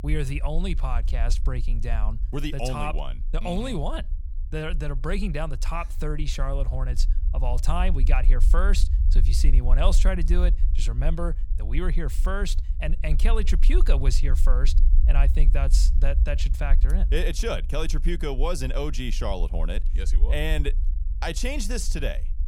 We are the only podcast breaking down. We're the, the, only, top, one. the mm-hmm. only one, the that only one that are breaking down the top thirty Charlotte Hornets of all time. We got here first, so if you see anyone else try to do it, just remember that we were here first, and and Kelly Trapuka was here first, and I think that's that that should factor in. It, it should. Kelly Trapuka was an OG Charlotte Hornet. Yes, he was. And I changed this today,